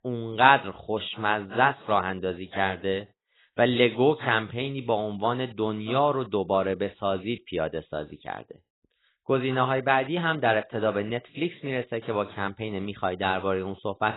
اونقدر خوشمزه است راه اندازی کرده و لگو کمپینی با عنوان دنیا رو دوباره بسازید پیاده سازی کرده. گزینه های بعدی هم در ابتدا به نتفلیکس میرسه که با کمپین میخوای درباره اون صحبت